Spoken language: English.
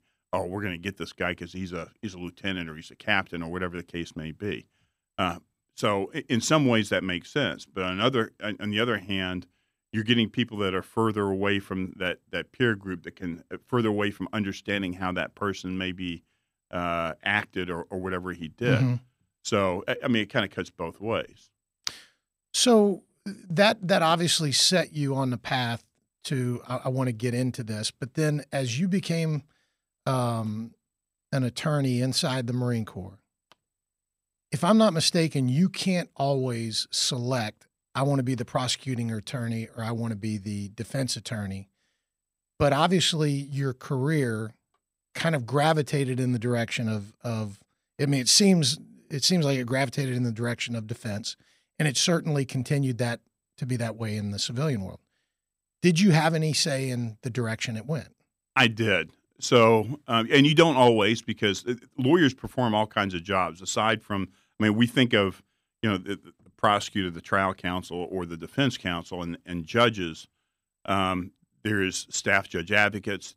Oh, we're going to get this guy because he's a he's a lieutenant or he's a captain or whatever the case may be. Uh, so, in some ways, that makes sense. But another, on, on the other hand, you're getting people that are further away from that that peer group that can uh, further away from understanding how that person may be uh, acted or or whatever he did. Mm-hmm. So, I mean, it kind of cuts both ways. So that that obviously set you on the path to. I, I want to get into this, but then as you became um, an attorney inside the Marine Corps. If I'm not mistaken, you can't always select. I want to be the prosecuting attorney, or I want to be the defense attorney. But obviously, your career kind of gravitated in the direction of of. I mean, it seems it seems like it gravitated in the direction of defense, and it certainly continued that to be that way in the civilian world. Did you have any say in the direction it went? I did. So, um, and you don't always because lawyers perform all kinds of jobs aside from, I mean, we think of, you know, the, the prosecutor, the trial counsel, or the defense counsel and, and judges. Um, there's staff judge advocates.